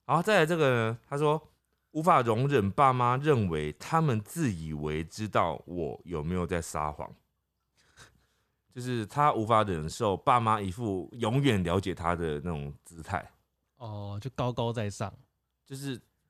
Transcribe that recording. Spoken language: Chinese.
啊。好，再来这个呢，他说无法容忍爸妈认为他们自以为知道我有没有在撒谎。就是他无法忍受爸妈一副永远了解他的那种姿态，哦、oh,，就高高在上。就是